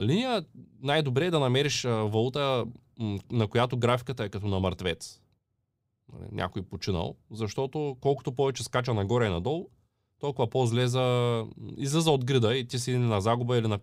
линия, най-добре е да намериш валута, на която графиката е като на мъртвец някой починал, защото колкото повече скача нагоре и надолу, толкова по-зле за... излеза от грида и ти си на загуба или на